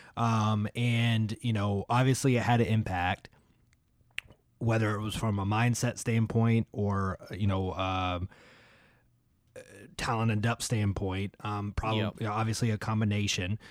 um, and you know, obviously it had an impact. Whether it was from a mindset standpoint or you know um, talent and depth standpoint, um, probably yep. you know, obviously a combination.